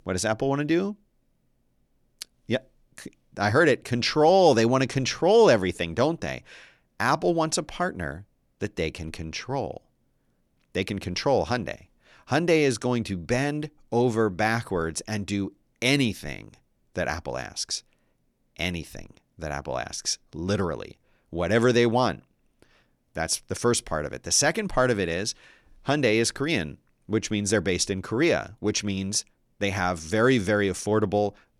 What does Apple want to do? Yep. Yeah, I heard it. Control. They want to control everything, don't they? Apple wants a partner that they can control. They can control Hyundai. Hyundai is going to bend over backwards and do everything. Anything that Apple asks, anything that Apple asks, literally, whatever they want. That's the first part of it. The second part of it is Hyundai is Korean, which means they're based in Korea, which means they have very, very affordable,